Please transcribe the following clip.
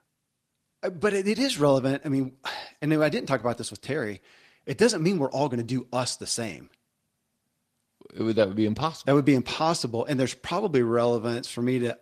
But it, it is relevant. I mean, and anyway, I didn't talk about this with Terry. It doesn't mean we're all going to do us the same. It would, that would be impossible. That would be impossible. And there's probably relevance for me to